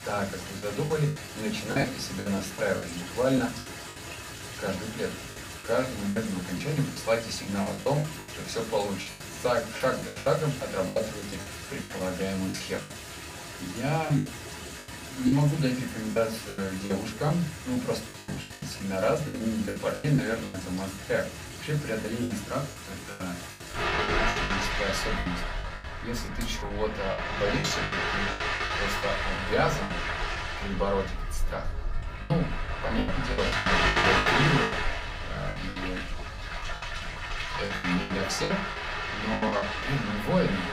так, как вы задумали, начинайте себя настраивать буквально каждую клетку. Каждому нервному окончанию посылайте сигнал о том, что все получится. Шаг за шагом отрабатывайте предполагаемую схему. Я не могу дать рекомендацию девушкам, ну, просто потому что мы сильно разные. Ну, для парней, наверное, это must have. Вообще, преодоление страхов ⁇ это наша мужская особенность. Если ты чего-то боишься, то ты просто обязан перебороть этот страх. Ну, понятное дело, что, может быть, я утрирую, и это не для всех но, блин, мы воины,